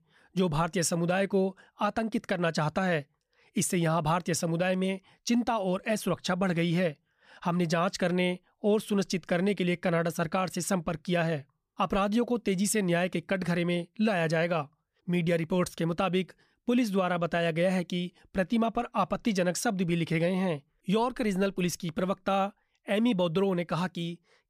जो भारतीय समुदाय को आतंकित करना चाहता है इससे यहाँ भारतीय समुदाय में चिंता और असुरक्षा बढ़ गई है हमने जांच करने और सुनिश्चित करने के लिए कनाडा सरकार से संपर्क किया है अपराधियों को तेजी से न्याय के कटघरे में लाया जाएगा मीडिया रिपोर्ट्स के मुताबिक पुलिस द्वारा बताया गया है कि प्रतिमा पर आपत्तिजनक शब्द भी लिखे गए हैं यॉर्क रीजनल पुलिस की प्रवक्ता एमी बौद्रो ने कहा कि